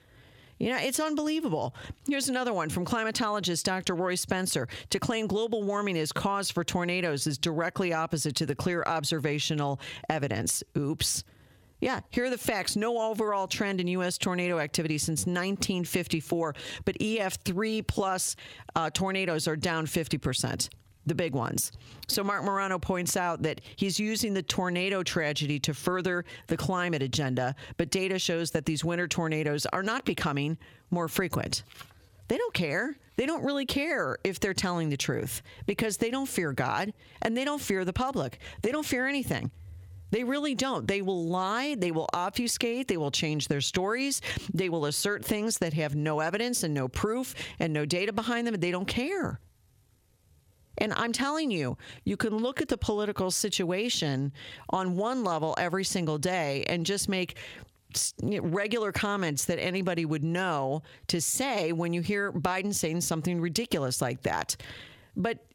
You know, it's unbelievable here's another one from climatologist dr. roy spencer to claim global warming is cause for tornadoes is directly opposite to the clear observational evidence. oops. yeah, here are the facts. no overall trend in u.s. tornado activity since 1954, but ef3 plus uh, tornadoes are down 50%. the big ones. so mark morano points out that he's using the tornado tragedy to further the climate agenda, but data shows that these winter tornadoes are not becoming more frequent. They don't care. They don't really care if they're telling the truth because they don't fear God and they don't fear the public. They don't fear anything. They really don't. They will lie, they will obfuscate, they will change their stories, they will assert things that have no evidence and no proof and no data behind them and they don't care. And I'm telling you, you can look at the political situation on one level every single day and just make regular comments that anybody would know to say when you hear Biden saying something ridiculous like that but